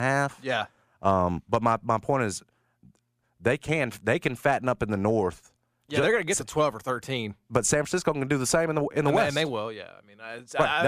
half. Yeah. Um. But my, my point is, they can they can fatten up in the north. Yeah, they're gonna get to twelve or thirteen. But San Francisco can do the same in the in the I mean, west. And they will. Yeah. I mean, I, right. I,